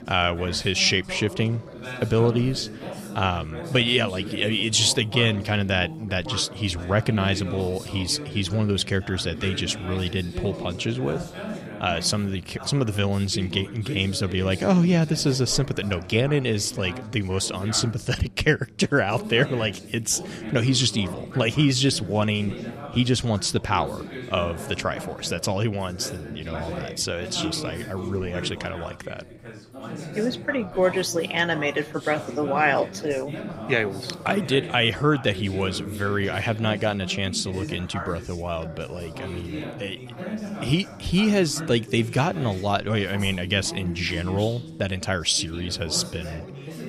uh, was his shape shifting abilities um but yeah like it's just again kind of that that just he's recognizable he's he's one of those characters that they just really didn't pull punches with uh, some of the some of the villains in, ga- in games they'll be like oh yeah this is a sympathetic. no ganon is like the most unsympathetic character out there like it's no he's just evil like he's just wanting he just wants the power of the triforce that's all he wants and you know all that so it's just i i really actually kind of like that he was pretty gorgeously animated for Breath of the Wild too. Yeah, it was. I did. I heard that he was very. I have not gotten a chance to look into Breath of the Wild, but like, I mean, he he has like they've gotten a lot. I mean, I guess in general, that entire series has been